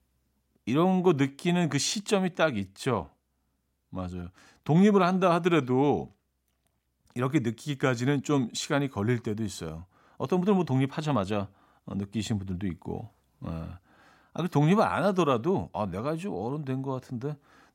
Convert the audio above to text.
이런 거 느끼는 그 시점이 딱 있죠, 맞아요. 독립을 한다 하더라도 이렇게 느끼기까지는 좀 시간이 걸릴 때도 있어요. 어떤 분들은 뭐 독립하자마자 느끼신 분들도 있고, 아, 독립을 안 하더라도 아, 내가 이제 어른 된것 같은데